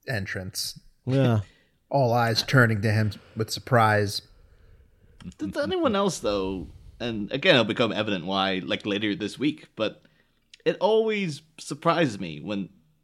entrance yeah all eyes turning to him with surprise does anyone else though and again, it'll become evident why like later this week, but it always surprises me when